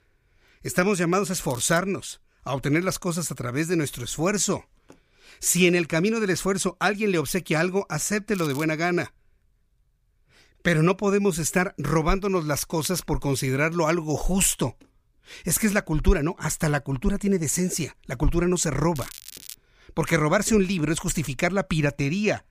Estamos llamados a esforzarnos, a obtener las cosas a través de nuestro esfuerzo. Si en el camino del esfuerzo alguien le obsequia algo, acéptelo de buena gana. Pero no podemos estar robándonos las cosas por considerarlo algo justo. Es que es la cultura, ¿no? Hasta la cultura tiene decencia, la cultura no se roba. Porque robarse un libro es justificar la piratería.